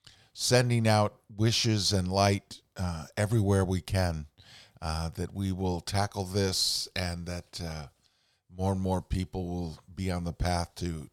sending out wishes and light uh, everywhere we can uh, that we will tackle this and that uh, more and more people will be on the path to